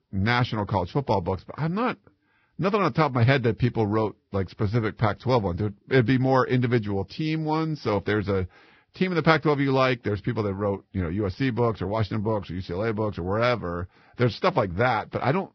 national college football books, but I'm not, nothing on the top of my head that people wrote like specific Pac 12 ones. It'd be more individual team ones. So if there's a team in the Pac 12 you like, there's people that wrote, you know, USC books or Washington books or UCLA books or wherever. There's stuff like that, but I don't,